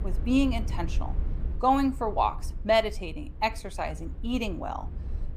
with being intentional, going for walks, meditating, exercising, eating well,